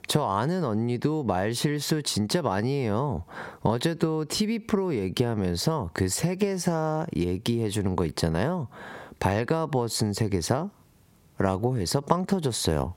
저 아는 언니도 말실수 진짜 많이 해요. 어제도 TV프로 얘기하면서 그 세계사 얘기해주는 거 있잖아요. 발가벗은 세계사라고 해서 빵터졌어요.